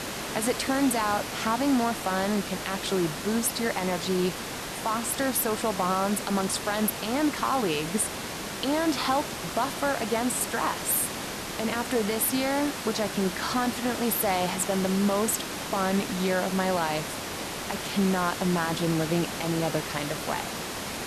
As it turns out, having more fun can actually boost your energy, foster social bonds amongst friends and colleagues, and help buffer against stress. And after this year, which I can confidently say has been the most fun year of my life. I cannot imagine living any other kind of way.